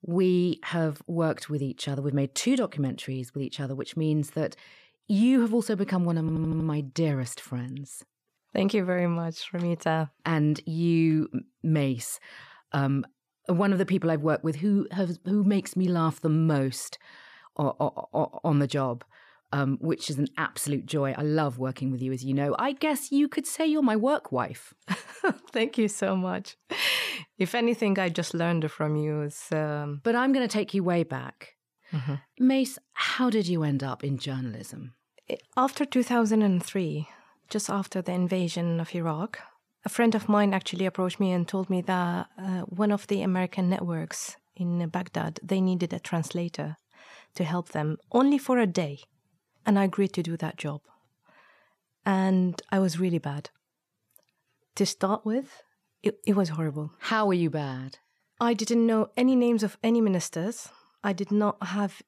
We have worked with each other. We've made two documentaries with each other, which means that you have also become one of my dearest friends. Thank you very much, Ramita. And you, Mace, um, one of the people I've worked with who has, who makes me laugh the most on the job, um, which is an absolute joy. I love working with you, as you know. I guess you could say you're my work wife. Thank you so much. If anything, I just learned from you. So. But I'm going to take you way back, mm-hmm. Mace. How did you end up in journalism after 2003, just after the invasion of Iraq? A friend of mine actually approached me and told me that uh, one of the American networks in Baghdad they needed a translator to help them only for a day, and I agreed to do that job. And I was really bad to start with. It, it was horrible. How were you bad? I didn't know any names of any ministers. I did not have